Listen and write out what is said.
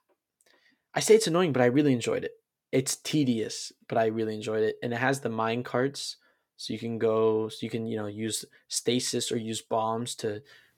I say it's annoying, but I really enjoyed it. It's tedious, but I really enjoyed it. And it has the mine carts, so you can go. so You can you know use stasis or use bombs to